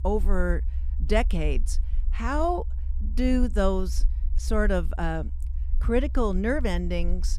over decades, how do those sort of uh, critical nerve endings